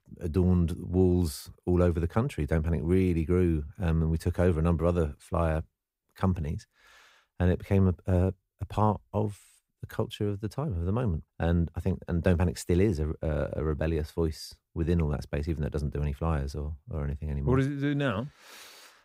adorned walls all over the country. Don't panic, really grew, um, and we took over a number of other flyer. Companies, and it became a, a, a part of the culture of the time of the moment. And I think, and Don't Panic still is a, a, a rebellious voice within all that space, even though it doesn't do any flyers or, or anything anymore. What does it do now?